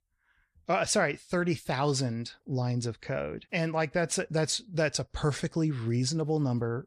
uh, sorry, 30,000 lines of code. And like that's, a, that's that's a perfectly reasonable number